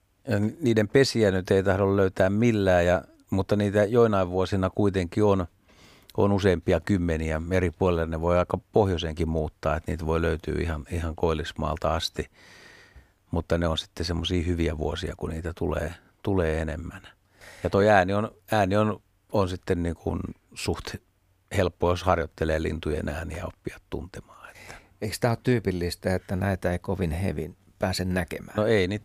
niiden pesiä nyt ei tahdo löytää millään, ja, mutta niitä joinain vuosina kuitenkin on, on useampia kymmeniä. Eri ne voi aika pohjoisenkin muuttaa, että niitä voi löytyä ihan, ihan koillismaalta asti. Mutta ne on sitten semmoisia hyviä vuosia, kun niitä tulee, tulee enemmän. Ja tuo ääni, on, ääni on, on, sitten niin kuin suht helppo, jos harjoittelee lintujen ääniä oppia tuntemaan. Eikö tämä ole tyypillistä, että näitä ei kovin hevin pääse näkemään? No ei nyt